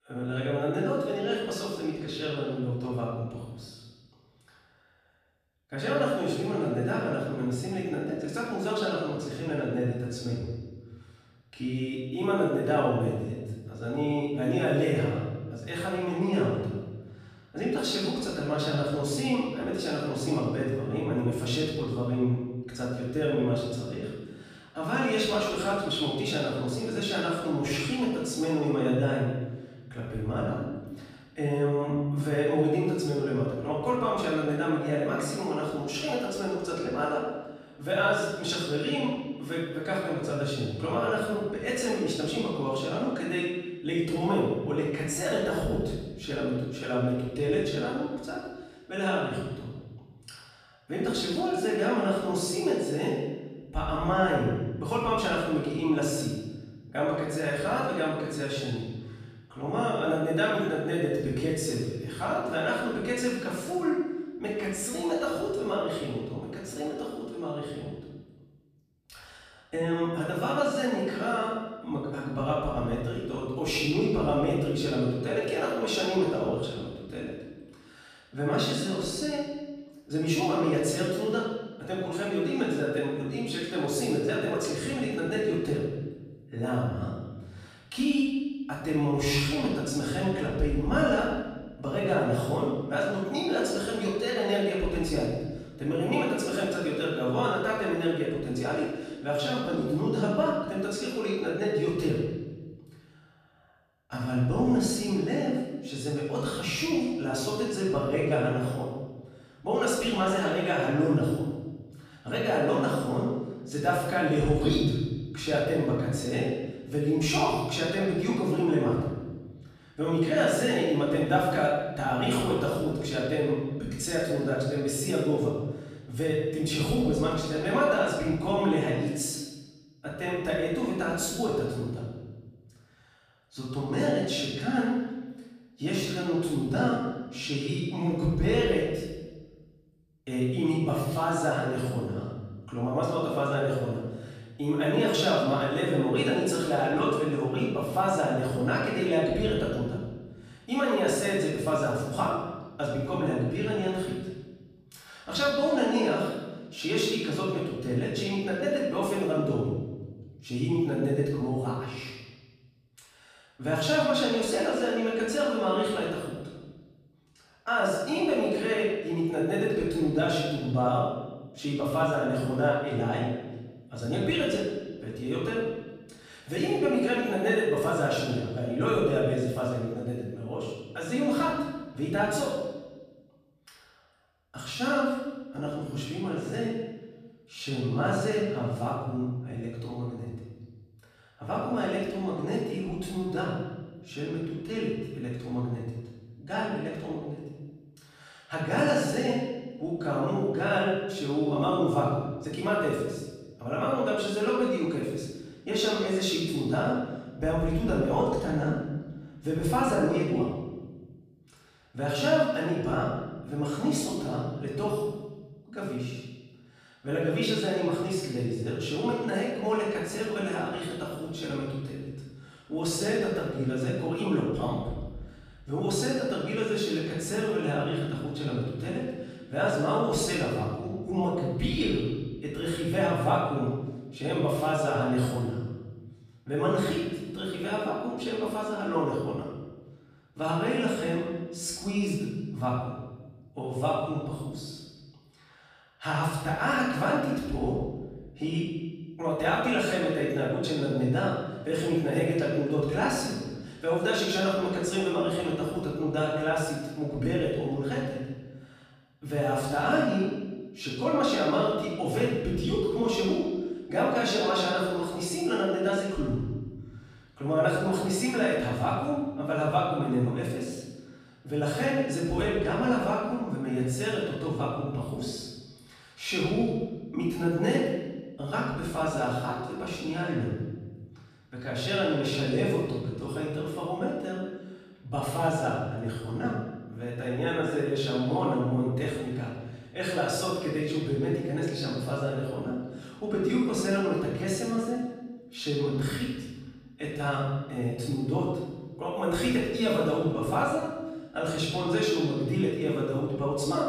לרגע מנדנדות ונראה איך בסוף זה מתקשר לנו לאותו ואקום פחוס. כאשר אנחנו יושבים על נדנדה ואנחנו מנסים להתנדנד, זה קצת מוזר שאנחנו מצליחים לנדנד את עצמנו. כי אם הנדנדה עומדת, אז אני, ואני עליה, אז איך אני מניע אותה? אז אם תחשבו קצת על מה שאנחנו עושים, האמת היא שאנחנו עושים הרבה דברים, אני מפשט פה דברים קצת יותר ממה שצריך. אבל יש משהו אחד משמעותי שאנחנו עושים, וזה שאנחנו מושכים את עצמנו עם הידיים כלפי מעלה, ומורידים את עצמנו למטה. כלומר, כל פעם שהאנדנדה מגיעה למקסימום, אנחנו מושכים את עצמנו קצת למעלה, ואז משחררים, ו- וכך גם בצד השני. כלומר, אנחנו בעצם משתמשים בכוח שלנו כדי להתרומם, או לקצר את החוט של, המטו- של המטוטלת שלנו קצת, ולהעריך אותו. ואם תחשבו על זה, גם אנחנו עושים את זה, פעמיים, בכל פעם שאנחנו מגיעים לשיא, גם בקצה האחד וגם בקצה השני. כלומר, הנדנדה מתנדנדת בקצב אחד, ואנחנו בקצב כפול מקצרים את החוט ומעריכים אותו, מקצרים את החוט ומעריכים אותו. הדבר הזה נקרא הגברה פרמטרית, או, או שינוי פרמטרי של המטוטלת, כי אנחנו משנים את האורך של המטוטלת, ומה שזה עושה, זה משום מה מייצר תנודה. אתם כולכם יודעים את זה, אתם יודעים שכשאתם עושים את זה, אתם מצליחים להתנדנד יותר. למה? כי אתם מושכים את עצמכם כלפי מעלה ברגע הנכון, ואז נותנים לעצמכם יותר אנרגיה פוטנציאלית. אתם מרימים את עצמכם קצת יותר גבוה, נתתם אנרגיה פוטנציאלית, ועכשיו, בנדנוד הבא, אתם תצליחו להתנדנד יותר. אבל בואו נשים לב שזה מאוד חשוב לעשות את זה ברגע הנכון. בואו נסביר מה זה הרגע הלא נכון. הרגע הלא נכון זה דווקא להוריד כשאתם בקצה ולמשוך כשאתם בדיוק עוברים למטה. ובמקרה הזה, אם אתם דווקא תאריכו את החוט כשאתם בקצה התנודה, כשאתם בשיא הגובה, ותמשכו בזמן כשאתם למטה, אז במקום להאיץ, אתם תעטו ותעצרו את התנודה. זאת אומרת שכאן יש לנו תנודה שהיא מוגברת אם היא בפאזה הנכונה, כלומר, מה זאת אומרת הפאזה הנכונה? אם אני עכשיו מעלה ומוריד, אני צריך להעלות ולהוריד בפאזה הנכונה כדי להגביר את התנודה. אם אני אעשה את זה בפאזה הפוכה, אז במקום להגביר אני אנחית. עכשיו בואו נניח שיש לי כזאת מטוטלת שהיא מתנדנדת באופן רנדומי, שהיא מתנדנדת כמו רעש. ועכשיו מה שאני עושה לה זה אני מקצר ומעריך לה את החוט. אז אם במקרה היא מתנדנדת בתנודה שתוגבר, שהיא בפאזה הנכונה אליי, אז אני אגביר את זה, ותהיה יותר. ואם היא במקרה מתנדנדת בפאזה השנייה, ואני לא יודע באיזה פאזה היא מתנדנדת מראש, אז זה יונחת, והיא תעצור. עכשיו אנחנו חושבים על זה שמה זה הוואקום האלקטרומגנטי. הוואקום האלקטרומגנטי הוא תנודה של מטוטלת אלקטרומגנטית, גל אלקטרומגנטי. הגל הזה הוא כאמור גל שהוא, אמרנו ואקום, זה כמעט אפס. אבל אמרנו גם שזה לא בדיוק אפס. יש שם איזושהי תנודה באמפליטודה מאוד קטנה ובפאזה לא ידועה. ועכשיו אני בא ומכניס אותה לתוך גביש. ולגביש הזה אני מכניס לייזר שהוא מתנהג כמו לקצר ולהעריך את החוט של המטוטלת. הוא עושה את התרגיל הזה, קוראים לו פאמפ. והוא עושה את התרגיל הזה של לקצר ולהעריך את החוט של המטוטלת, ואז מה הוא עושה לוואקום? הוא מגביר את רכיבי הוואקום שהם בפאזה הנכונה, ומנחית את רכיבי הוואקום שהם בפאזה הלא נכונה. והרי לכם סקוויזד ואקום, או ואקום פחוס. ההפתעה הקוונטית פה היא... כלומר, תיארתי לכם את ההתנהגות של נדנדה, ואיך היא מתנהגת על תנודות קלאסיות, והעובדה שכשאנחנו מקצרים ומעריכים את החוט התנודה הקלאסית מוגברת או מונחתת. וההפתעה היא שכל מה שאמרתי עובד בדיוק כמו שהוא, גם כאשר מה שאנחנו מכניסים לנדנדה זה כלום. כלומר, אנחנו מכניסים לה את הוואקום, אבל הוואקום איננו אפס, ולכן זה פועל גם על הוואקום ומייצר את אותו וואקום פחוס, שהוא מתנדנד רק בפאזה אחת ובשנייה לא. וכאשר אני משלב אותו בתוך האינטרפרומטר בפאזה הנכונה, ואת העניין הזה יש המון המון טכניקה איך לעשות כדי שהוא באמת ייכנס לשם בפאזה הנכונה, הוא בדיוק עושה לנו את הקסם הזה שמנחית את התנודות, מנחית את אי-הוודאות בפאזה על חשבון זה שהוא מגדיל את אי-הוודאות בעוצמה,